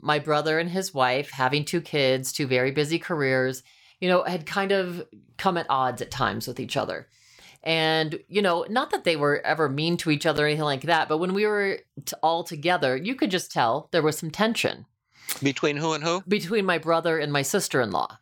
my brother and his wife, having two kids, two very busy careers, you know, had kind of come at odds at times with each other. And you know, not that they were ever mean to each other or anything like that, but when we were to all together, you could just tell there was some tension between who and who? Between my brother and my sister-in-law.